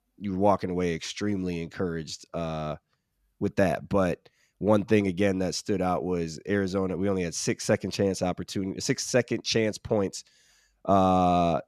you're walking away extremely encouraged uh, with that but one thing again that stood out was arizona we only had six second chance opportunity six second chance points uh